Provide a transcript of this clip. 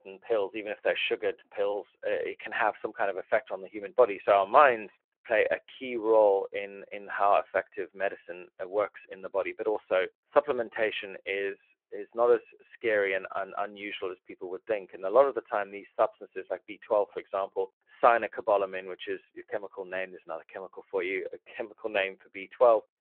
pills, even if they're sugared pills, it can have some kind of effect on the human body, so our minds play a key role in in how effective medicine works in the body but also supplementation is is not as scary and, and unusual as people would think and a lot of the time these substances like b12 for example cyanocobalamin which is your chemical name there's another chemical for you a chemical name for b12